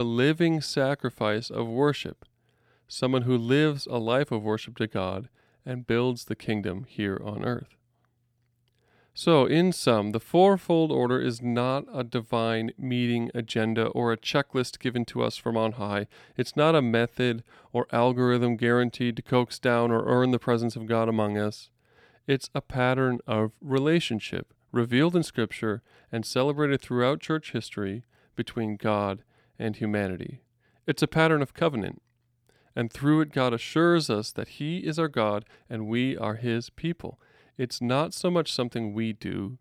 living sacrifice of worship, someone who lives a life of worship to God and builds the kingdom here on earth. So, in sum, the fourfold order is not a divine meeting agenda or a checklist given to us from on high. It's not a method or algorithm guaranteed to coax down or earn the presence of God among us. It's a pattern of relationship. Revealed in Scripture and celebrated throughout church history between God and humanity. It's a pattern of covenant, and through it, God assures us that He is our God and we are His people. It's not so much something we do,